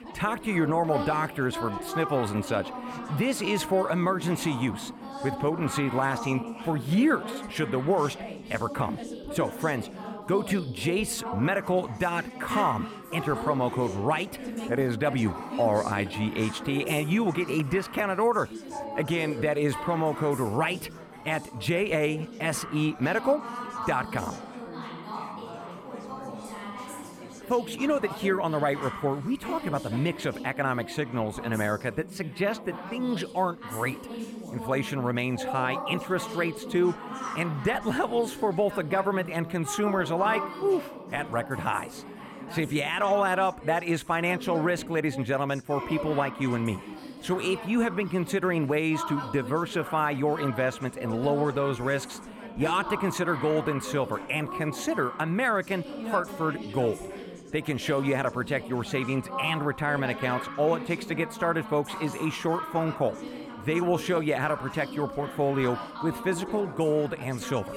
Talk to your normal doctors for sniffles and such. This is for emergency use with potency lasting for years should the worst ever come. So friends, go to jacemedical.com, enter promo code right, that is w r i g h t and you will get a discounted order. Again, that is promo code right at j a s e medical.com. Folks, you know that here on the right report, we talk about the mix of economic signals in America that suggest that things aren't great inflation remains high interest rates too and debt levels for both the government and consumers alike whew, at record highs so if you add all that up that is financial risk ladies and gentlemen for people like you and me so if you have been considering ways to diversify your investments and lower those risks you ought to consider gold and silver and consider american hartford gold they can show you how to protect your savings and retirement accounts. All it takes to get started, folks, is a short phone call. They will show you how to protect your portfolio with physical gold and silver.